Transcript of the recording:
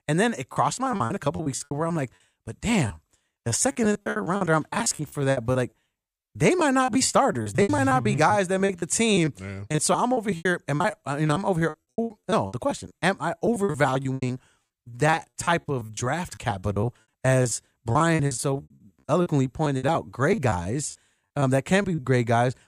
and then it crossed my mind a couple of weeks ago where i'm like but damn a second and third rounder i'm asking for that but like they might not be starters they might not be guys that make the team yeah. and so i'm over here am i you know i'm over here oh no the question am i overvaluing That type of draft capital, as Brian has so eloquently pointed out, gray guys um, that can't be gray guys.